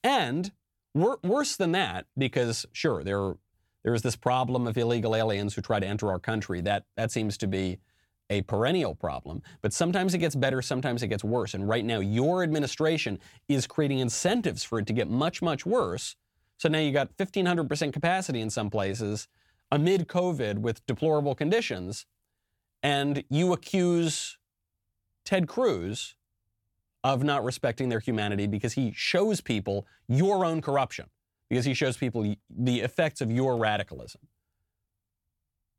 And worse than that, because, sure, there, there is this problem of illegal aliens who try to enter our country. That, that seems to be. A perennial problem, but sometimes it gets better, sometimes it gets worse. And right now, your administration is creating incentives for it to get much, much worse. So now you got 1,500% capacity in some places amid COVID with deplorable conditions, and you accuse Ted Cruz of not respecting their humanity because he shows people your own corruption, because he shows people the effects of your radicalism.